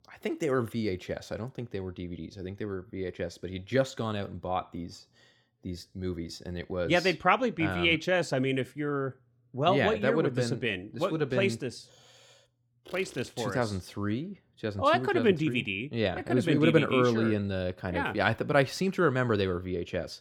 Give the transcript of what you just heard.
I think they were VHS. I don't think they were DVDs. I think they were VHS. But he would just gone out and bought these, these movies, and it was yeah. They'd probably be um, VHS. I mean, if you're well, yeah, what that year would this been, have been? This would have placed, placed this. Place this for two thousand three. Two thousand three. Well, it could have been DVD. Yeah, that it could have been. would have been early sure. in the kind yeah. of yeah. I th- but I seem to remember they were VHS